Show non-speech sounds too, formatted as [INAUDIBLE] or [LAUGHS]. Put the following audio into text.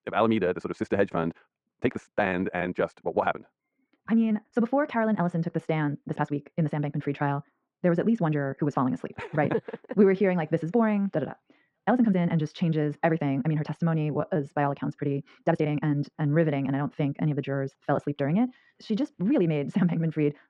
of Alameda, the sort of sister hedge fund, take the stand, and just well, what happened? I mean, so before Carolyn Ellison took the stand this past week in the Sam Bankman Freed trial, there was at least one juror who was falling asleep, right? [LAUGHS] we were hearing like, "This is boring." Da da da. Ellison comes in and just changes everything. I mean, her testimony was, by all accounts, pretty devastating and and riveting. And I don't think any of the jurors fell asleep during it. She just really made Sam Bankman Fried